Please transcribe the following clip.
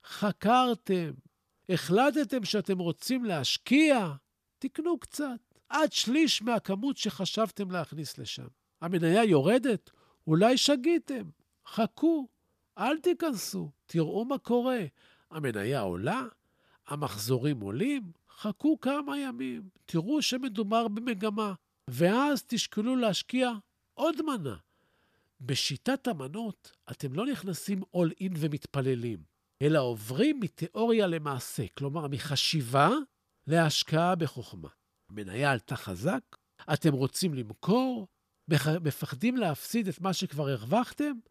חקרתם, החלטתם שאתם רוצים להשקיע, תקנו קצת. עד שליש מהכמות שחשבתם להכניס לשם. המניה יורדת? אולי שגיתם? חכו, אל תיכנסו, תראו מה קורה. המניה עולה? המחזורים עולים? חכו כמה ימים, תראו שמדובר במגמה. ואז תשקלו להשקיע עוד מנה. בשיטת המנות אתם לא נכנסים אול אין ומתפללים, אלא עוברים מתיאוריה למעשה, כלומר מחשיבה להשקעה בחוכמה. המניה עלתה חזק? אתם רוצים למכור? מח... מפחדים להפסיד את מה שכבר הרווחתם?